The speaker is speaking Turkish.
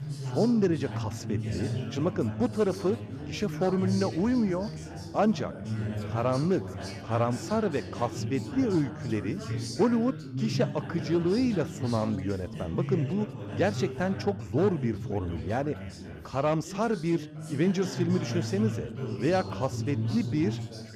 son derece kasvetli. Şimdi bakın bu tarafı gişe formülüne uymuyor. Ancak karanlık, karamsar ve kasvetli öyküleri Hollywood gişe akıcılığıyla sunan bir yönetmen. Bakın bu gerçekten çok zor bir formül. Yani karamsar bir Avengers filmi düşünsenize veya kasvetli bir